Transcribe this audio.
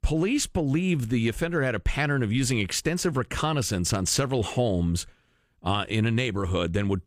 police believe the offender had a pattern of using extensive reconnaissance on several homes uh, in a neighborhood, then would